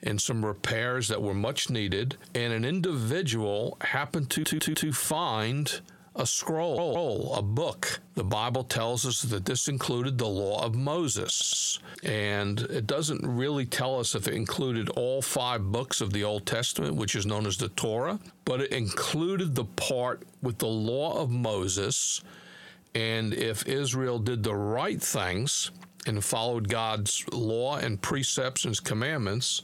and some repairs that were much needed. And an individual happened to find a scroll, a book. The Bible tells us that this included the Law of Moses. And it doesn't really tell us if it included all five books of the Old Testament, which is known as the Torah, but it included the part with the Law of Moses. And if Israel did the right things, and followed God's law and precepts and commandments